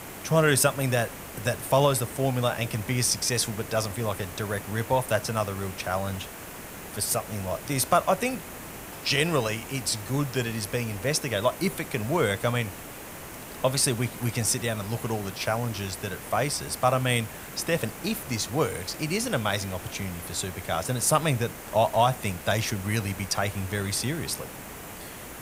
trying to do something that. That follows the formula and can be as successful but doesn't feel like a direct rip off. That's another real challenge for something like this. But I think generally it's good that it is being investigated. Like if it can work, I mean, obviously we we can sit down and look at all the challenges that it faces. But I mean, Stefan, if this works, it is an amazing opportunity for supercars. And it's something that I, I think they should really be taking very seriously.